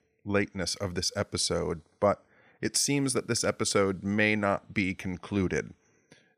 lateness of this episode, but it seems that this episode may not be concluded.